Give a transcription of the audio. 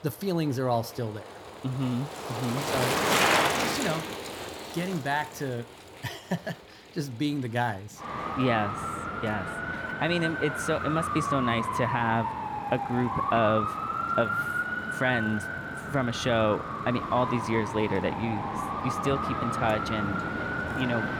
the feelings are all still there mhm mhm so just you know getting back to just being the guys yes yes i mean it's so it must be so nice to have a group of of friends from a show I mean, all these years later that you you still keep in touch and you know